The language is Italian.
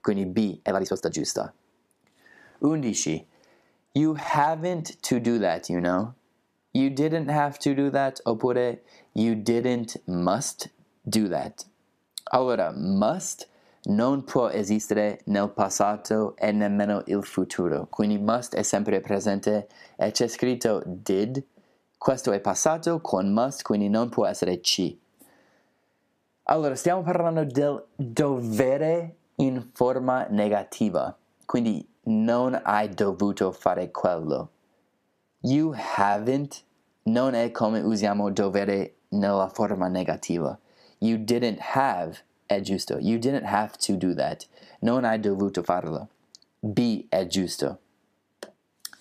Quindi B è la risposta giusta. Undici, you haven't to do that, you know. you didn't have to do that oppure you didn't must do that allora must non può esistere nel passato e nemmeno il futuro quindi must è sempre presente e c'è scritto did questo è passato con must quindi non può essere ci allora stiamo parlando del dovere in forma negativa quindi non hai dovuto fare quello you haven't Non è come usiamo dovere nella forma negativa. You didn't have è giusto. You didn't have to do that. Non hai dovuto farlo. Be è giusto.